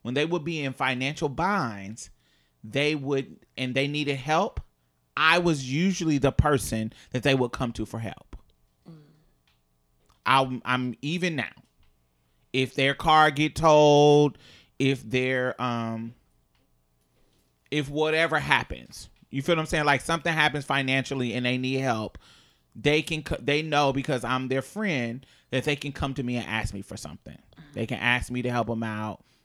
when they would be in financial binds, they would and they needed help. I was usually the person that they would come to for help. Mm-hmm. I'm, I'm even now, if their car get told, if their um. If whatever happens, you feel what I'm saying, like something happens financially and they need help, they can, they know because I'm their friend that they can come to me and ask me for something. Uh-huh. They can ask me to help them out.